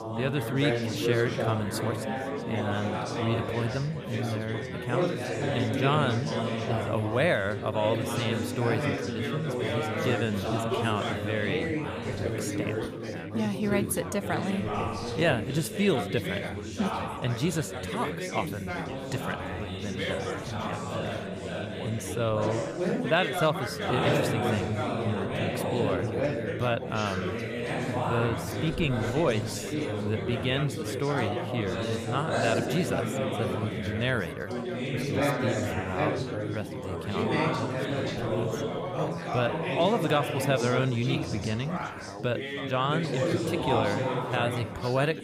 The other three shared common sources and redeployed them in their accounts. And John is aware of all the same stories and traditions, but he's given his account a very unique stamp. Yeah, he writes it differently. Yeah, it just feels different. and Jesus talks often differently than he does in the other three. And so uh, that itself is an interesting thing. You know, to explore. But um, the speaking voice that begins the story here is not that of Jesus. It's of the, the narrator who's going to speak throughout the rest of the account and tell the story of Jesus. But all of the Gospels have their own unique beginning. But John, in particular, has a poetic